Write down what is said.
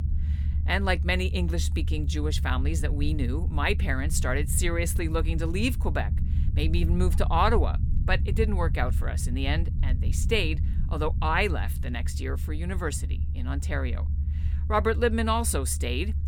And like many English speaking Jewish families that we knew, my parents started seriously looking to leave Quebec, maybe even move to Ottawa. But it didn't work out for us in the end, and they stayed, although I left the next year for university in Ontario. Robert Libman also stayed.